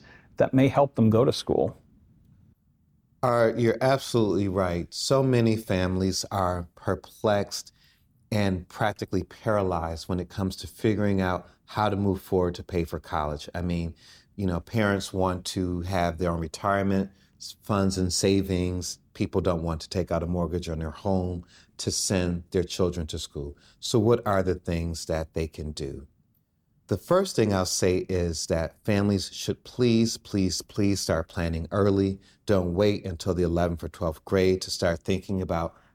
that may help them go to school. are right, you're absolutely right so many families are perplexed and practically paralyzed when it comes to figuring out how to move forward to pay for college i mean you know parents want to have their own retirement funds and savings. People don't want to take out a mortgage on their home to send their children to school. So, what are the things that they can do? The first thing I'll say is that families should please, please, please start planning early. Don't wait until the 11th or 12th grade to start thinking about